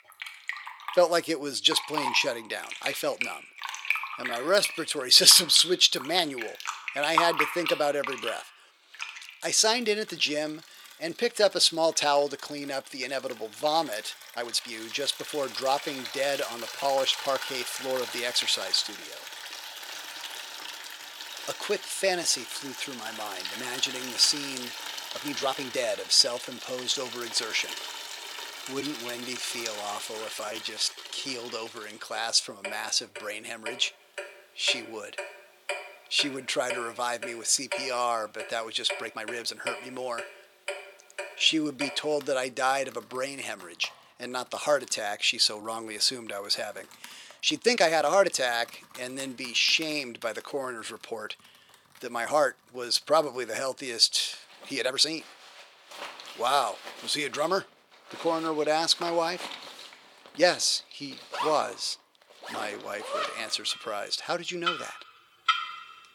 felt like it was just plain shutting down. I felt numb. And my respiratory system switched to manual, and I had to think about every breath. I signed in at the gym and picked up a small towel to clean up the inevitable vomit I would spew just before dropping dead on the polished parquet floor of the exercise studio. A quick fantasy flew through my mind, imagining the scene of me dropping dead of self imposed overexertion. Wouldn't Wendy feel awful if I just keeled over in class from a massive brain hemorrhage? She would. She would try to revive me with CPR, but that would just break my ribs and hurt me more. She would be told that I died of a brain hemorrhage and not the heart attack she so wrongly assumed I was having. She'd think I had a heart attack and then be shamed by the coroner's report that my heart was probably the healthiest he had ever seen. Wow, was he a drummer? The coroner would ask my wife. Yes, he was, my wife would answer surprised. How did you know that?